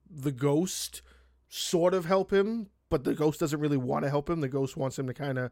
the ghost sort of help him. But the ghost doesn't really want to help him. The ghost wants him to kind of